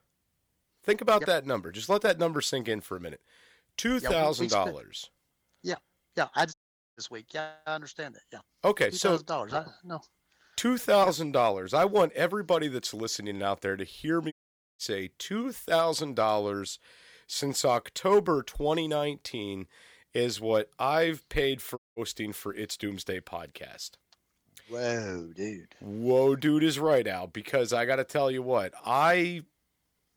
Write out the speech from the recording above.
Think about yep. that number. Just let that number sink in for a minute. Two yeah, thousand dollars. Yeah, yeah, I'd this week. Yeah, I understand that. Yeah. Okay, $2, so dollars. no. Two thousand dollars. I want everybody that's listening out there to hear me say two thousand dollars since October twenty nineteen is what I've paid for hosting for its Doomsday podcast. Whoa, dude! Whoa, dude is right out because I got to tell you what I.